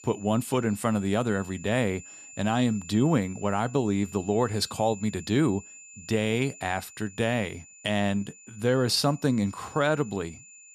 put one foot in front of the other every day and I am doing what I believe the Lord has called me to do day after day and there is something incredibly